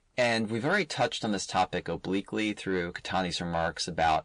And we've already touched on this topic obliquely through Katani's remarks about